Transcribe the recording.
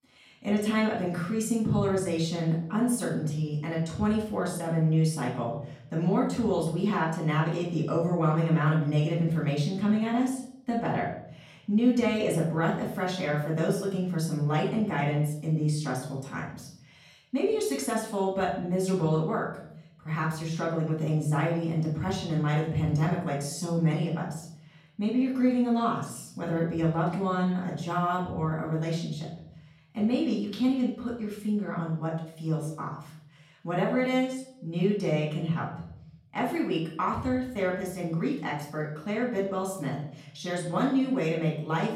In a time of increasing polarization, uncertainty, and a 24 7 news cycle, the more tools we have to navigate the overwhelming amount of negative information coming at us, the better. New Day is a breath of fresh air for those looking for some light and guidance in these stressful times. Maybe you're successful but miserable at work. Perhaps you're struggling with anxiety and depression in light of the pandemic, like so many of us. Maybe you're grieving a loss, whether it be a loved one, a job, or a relationship. And maybe you can't even put your finger on what feels off. Whatever it is, New Day can help. Every week, author, therapist, and grief expert Claire Bidwell Smith shares one new way to make